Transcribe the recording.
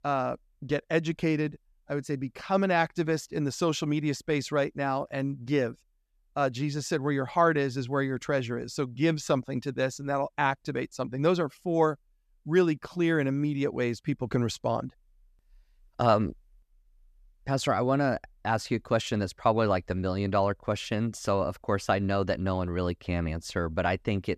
Uh, Get educated. I would say become an activist in the social media space right now and give. Uh, Jesus said, Where your heart is, is where your treasure is. So give something to this, and that'll activate something. Those are four really clear and immediate ways people can respond. Um. Pastor, I want to ask you a question that's probably like the million dollar question. So, of course, I know that no one really can answer, but I think